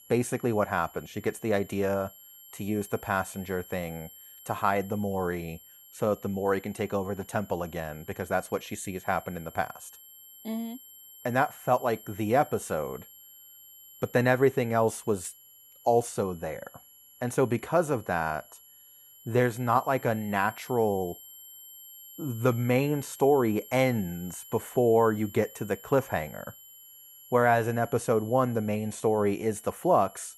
basically what happens. She gets the idea to use the passenger thing to hide the Mori so that the Mori can take over the temple again because that's what she sees happened in the past. Mm-hmm. And that felt like the episode. But then everything else was also there. And so, because of that, there's not like a natural the main story ends before you get to the cliffhanger whereas in episode one the main story is the flux